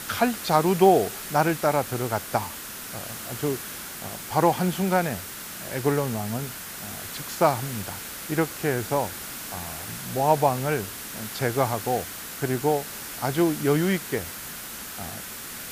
칼 자루도 나를 따라 들어갔다. 아주 바로 한순간에 에글론 왕은 즉사합니다. 이렇게 해서 모하방을 제거하고 그리고 아주 여유있게